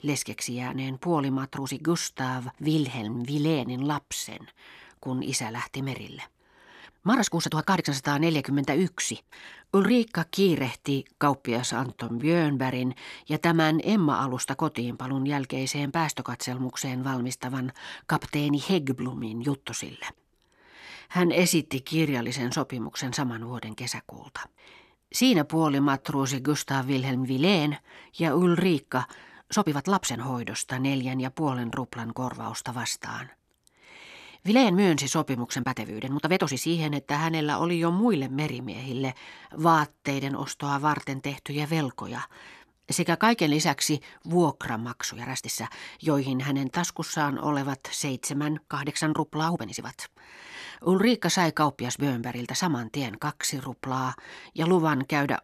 leskeksi jääneen puolimatruusi Gustav Wilhelm vileenin lapsen, kun isä lähti merille. Marraskuussa 1841 Ulrika kiirehti kauppias Anton Björnberin ja tämän Emma-alusta kotiinpalun jälkeiseen päästökatselmukseen valmistavan kapteeni Hegblumin juttusille. Hän esitti kirjallisen sopimuksen saman vuoden kesäkuulta. Siinä puoli matruusi Gustav Wilhelm Vileen ja Ulrika sopivat lapsenhoidosta neljän ja puolen ruplan korvausta vastaan. Vileen myönsi sopimuksen pätevyyden, mutta vetosi siihen, että hänellä oli jo muille merimiehille vaatteiden ostoa varten tehtyjä velkoja – sekä kaiken lisäksi vuokramaksuja rästissä, joihin hänen taskussaan olevat seitsemän, kahdeksan ruplaa hupenisivat. Ulrika sai kauppias Bönberiltä saman tien kaksi ruplaa ja luvan käydä